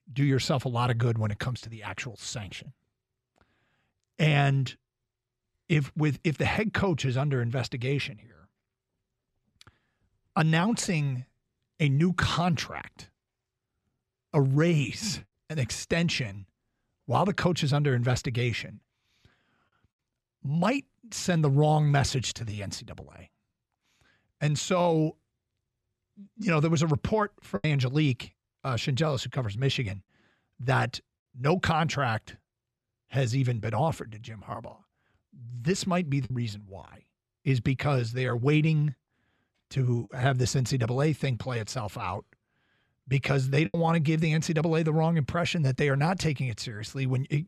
do yourself a lot of good when it comes to the actual sanction. And if with if the head coach is under investigation here, announcing a new contract, a raise, an extension while the coach is under investigation might send the wrong message to the NCAA. And so, you know, there was a report from Angelique. Uh, Shinjelis, who covers Michigan, that no contract has even been offered to Jim Harbaugh. This might be the reason why is because they are waiting to have this NCAA thing play itself out because they don't want to give the NCAA the wrong impression that they are not taking it seriously. When